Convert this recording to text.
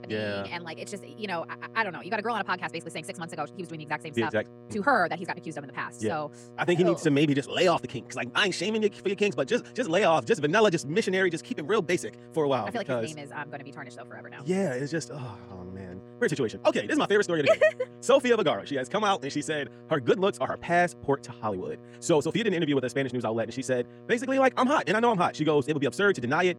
yeah. and like it's just you know I, I, I don't know you got a girl on a podcast basically saying six months ago he was doing the exact same the stuff exact. Mm-hmm. to her that he's gotten accused of in the past yeah. so i, I think he know. needs to maybe just lay off the kinks like i ain't shaming you for your kinks but just just lay off just vanilla just missionary just keep it real basic for a while i feel because... like his name is i um, gonna be tarnished though forever now yeah it's just oh, oh man Weird situation. Okay, this is my favorite story of the day. Sophia Vergara, she has come out and she said her good looks are her passport to Hollywood. So Sofia did an interview with a Spanish news outlet and she said, basically, like I'm hot and I know I'm hot. She goes, it would be absurd to deny it